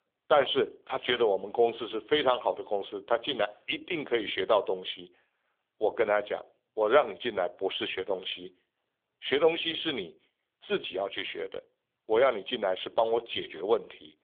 。但是他觉得我们公司是非常好的公司，他进来一定可以学到东西。我跟他讲，我让你进来不是学东西，学东西是你自己要去学的。我要你进来是帮我解决问题